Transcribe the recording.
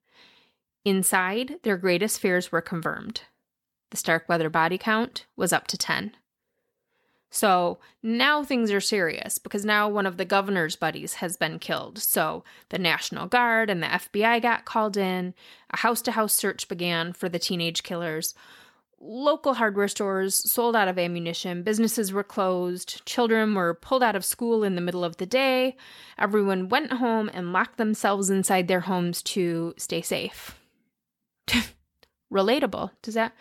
Inside, their greatest fears were confirmed. The Starkweather body count was up to 10. So now things are serious because now one of the governor's buddies has been killed. So the National Guard and the FBI got called in. A house to house search began for the teenage killers. Local hardware stores sold out of ammunition. Businesses were closed. Children were pulled out of school in the middle of the day. Everyone went home and locked themselves inside their homes to stay safe. relatable does that